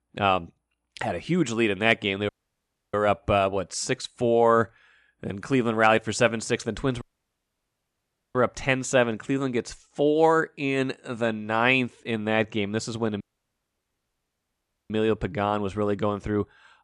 um, had a huge lead in that game. They were up, uh, what, 6-4, and Cleveland rallied for 7-6. Then Twins were up 10-7. Cleveland gets 4 in the ninth in that game. This is when Emilio Pagan was really going through